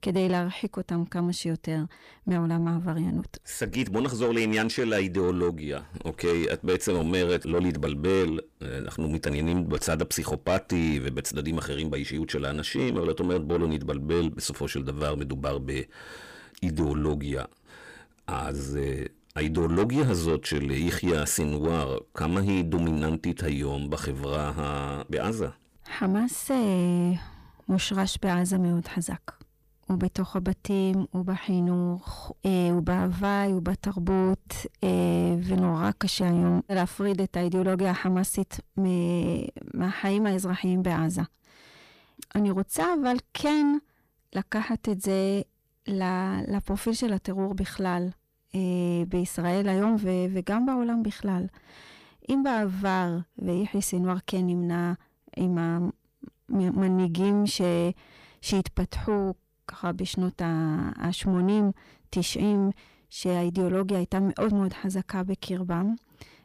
כדי להרחיק אותם כמה שיותר מעולם העבריינות. שגית, בוא נחזור לעניין של האידיאולוגיה, אוקיי? Okay? את בעצם אומרת לא להתבלבל. אנחנו מתעניינים בצד הפסיכופתי ובצדדים אחרים באישיות של האנשים, אבל את אומרת בוא לא נתבלבל, בסופו של דבר מדובר באידיאולוגיה. אז אה, האידיאולוגיה הזאת של יחיא סינואר, כמה היא דומיננטית היום בחברה ה... בעזה? חמאס מושרש בעזה מאוד חזק. ובתוך הבתים, ובחינוך, ובהוואי, ובתרבות, ונורא קשה היום להפריד את האידיאולוגיה החמאסית מהחיים האזרחיים בעזה. אני רוצה אבל כן לקחת את זה לפרופיל של הטרור בכלל, בישראל היום וגם בעולם בכלל. אם בעבר ויחי סינואר כן נמנה עם המנהיגים שהתפתחו, ככה בשנות ה-80-90, שהאידיאולוגיה הייתה מאוד מאוד חזקה בקרבם,